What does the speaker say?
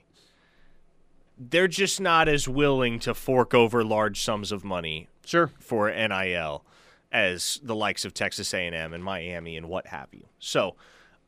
They're just not as willing to fork over large sums of money, sure, for NIL as the likes of Texas A&M and Miami and what have you. So,